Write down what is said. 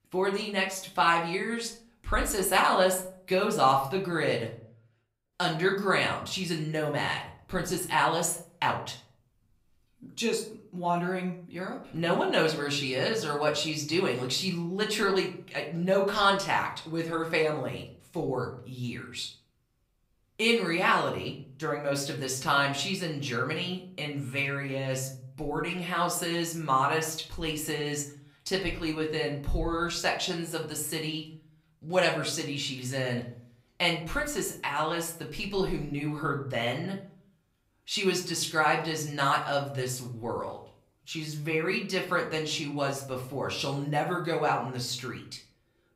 for the next 5 years, Princess Alice goes off the grid underground. She's a nomad. Princess Alice out. Just wandering Europe. No one knows where she is or what she's doing. Like she literally uh, no contact with her family. Four years. In reality, during most of this time, she's in Germany in various boarding houses, modest places, typically within poorer sections of the city, whatever city she's in. And Princess Alice, the people who knew her then, she was described as not of this world. She's very different than she was before. She'll never go out in the street.